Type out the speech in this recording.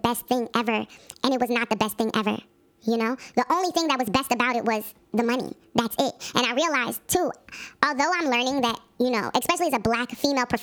best thing ever and it was not the best thing ever. You know, the only thing that was best about it was the money. That's it. And I realized too although I'm learning that you know, especially as a black female